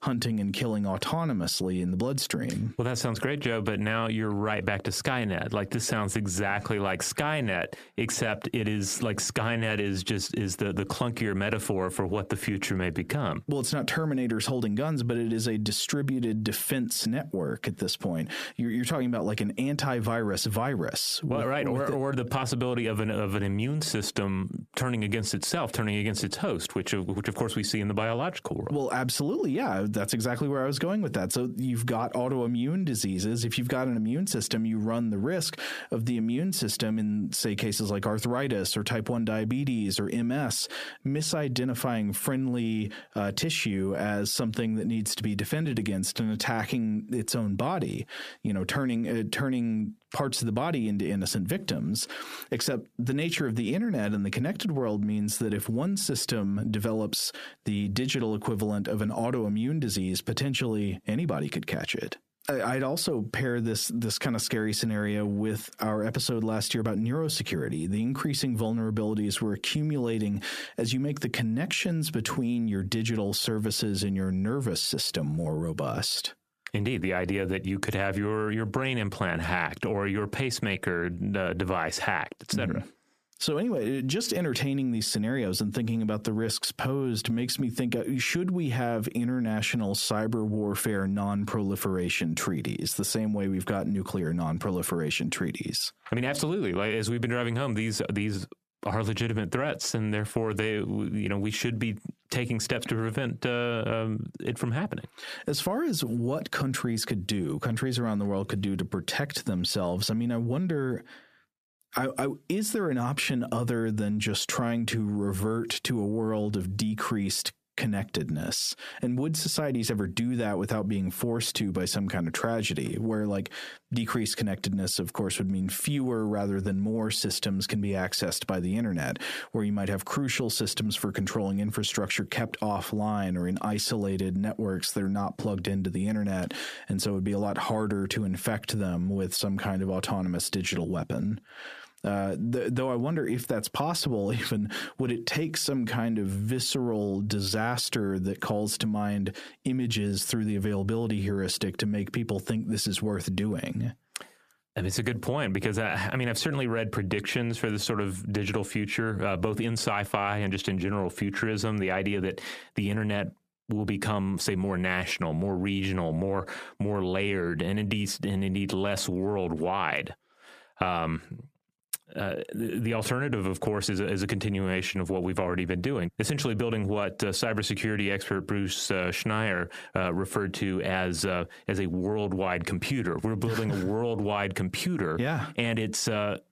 hunting and killing autonomously in the bloodstream well that sounds great joe but now you're right back to skynet like this sounds exactly like skynet except it is like Skynet is just is the, the clunkier metaphor for what the future may become. Well, it's not Terminators holding guns, but it is a distributed defense network at this point. You're, you're talking about like an antivirus virus. Well, with, right, with or, or the possibility of an, of an immune system turning against itself, turning against its host, which of, which of course we see in the biological world. Well, absolutely, yeah. That's exactly where I was going with that. So you've got autoimmune diseases. If you've got an immune system, you run the risk of the immune system in, say, cases like arthritis or type one diabetes or MS, misidentifying friendly uh, tissue as something that needs to be defended against and attacking its own body, you know, turning uh, turning parts of the body into innocent victims. Except the nature of the internet and the connected world means that if one system develops the digital equivalent of an autoimmune disease, potentially anybody could catch it. I'd also pair this this kind of scary scenario with our episode last year about neurosecurity. The increasing vulnerabilities were accumulating as you make the connections between your digital services and your nervous system more robust. Indeed, the idea that you could have your your brain implant hacked or your pacemaker uh, device hacked, etc. So, anyway, just entertaining these scenarios and thinking about the risks posed makes me think: Should we have international cyber warfare non-proliferation treaties, the same way we've got nuclear non-proliferation treaties? I mean, absolutely. Like as we've been driving home, these these are legitimate threats, and therefore they, you know, we should be taking steps to prevent uh, um, it from happening. As far as what countries could do, countries around the world could do to protect themselves. I mean, I wonder. I, I, is there an option other than just trying to revert to a world of decreased connectedness? and would societies ever do that without being forced to by some kind of tragedy? where, like, decreased connectedness, of course, would mean fewer rather than more systems can be accessed by the internet, where you might have crucial systems for controlling infrastructure kept offline or in isolated networks that are not plugged into the internet, and so it would be a lot harder to infect them with some kind of autonomous digital weapon. Uh, th- though I wonder if that's possible. Even would it take some kind of visceral disaster that calls to mind images through the availability heuristic to make people think this is worth doing? And it's a good point because uh, I, mean, I've certainly read predictions for this sort of digital future, uh, both in sci-fi and just in general futurism. The idea that the internet will become, say, more national, more regional, more more layered, and indeed, and indeed, less worldwide. Um. Uh, the alternative, of course, is a, is a continuation of what we've already been doing, essentially building what uh, cybersecurity expert Bruce uh, Schneier uh, referred to as, uh, as a worldwide computer. We're building a worldwide computer yeah. and it's,